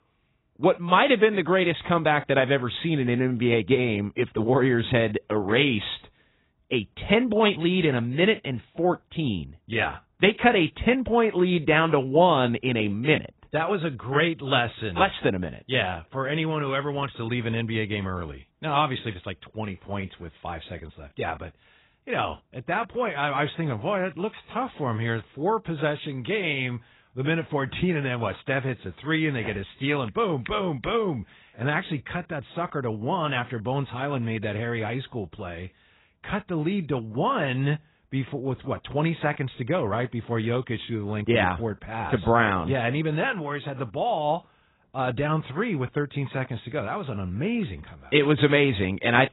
what might have been the greatest comeback that I've ever seen in an NBA game if the Warriors had erased a 10 point lead in a minute and 14. Yeah. They cut a 10 point lead down to one in a minute. That was a great lesson. Less than a minute. Yeah, for anyone who ever wants to leave an NBA game early. Now, Obviously, if it's like 20 points with five seconds left, yeah, but you know, at that point, I, I was thinking, boy, it looks tough for him here. Four possession game, the minute 14, and then what? Steph hits a three, and they get a steal, and boom, boom, boom. And they actually cut that sucker to one after Bones Highland made that Harry High School play, cut the lead to one before with what 20 seconds to go, right? Before Jokic threw the link, yeah, court pass to Brown, yeah, and even then Warriors had the ball. Uh, down three with 13 seconds to go. That was an amazing comeback. It was amazing, and I